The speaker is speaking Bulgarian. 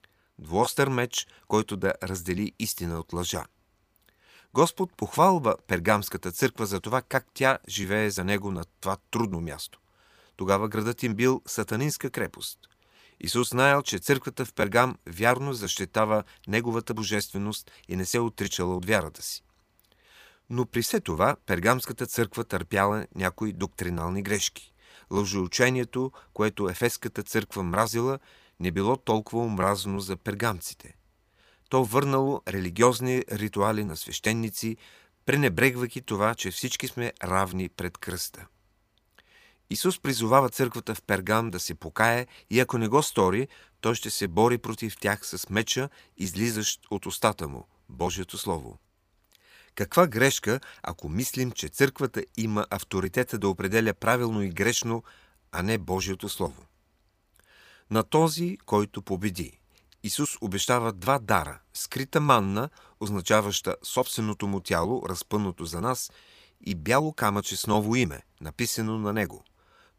Двостър меч, който да раздели истина от лъжа. Господ похвалва Пергамската църква за това, как тя живее за него на това трудно място. Тогава градът им бил сатанинска крепост. Исус знаел, че църквата в Пергам вярно защитава неговата божественост и не се отричала от вярата си. Но при все това пергамската църква търпяла някои доктринални грешки. Лъжеучението, което ефеската църква мразила, не било толкова омразно за пергамците. То върнало религиозни ритуали на свещеници, пренебрегвайки това, че всички сме равни пред кръста. Исус призовава църквата в Пергам да се покае и ако не го стори, той ще се бори против тях с меча, излизащ от устата му – Божието Слово. Каква грешка, ако мислим, че църквата има авторитета да определя правилно и грешно, а не Божието Слово? На този, който победи, Исус обещава два дара скрита манна, означаваща собственото му тяло, разпъното за нас, и бяло камъче с ново име, написано на него.